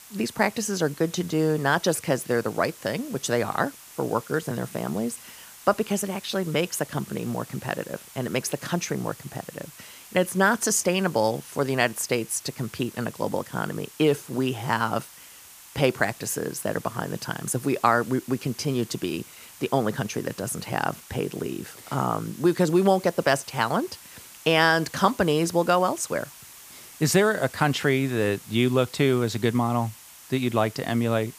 these practices are good to do not just because they're the right thing, which they are for workers and their families. But because it actually makes a company more competitive and it makes the country more competitive, And it's not sustainable for the United States to compete in a global economy if we have pay practices that are behind the times. If we are, we, we continue to be the only country that doesn't have paid leave um, because we won't get the best talent, and companies will go elsewhere. Is there a country that you look to as a good model that you'd like to emulate?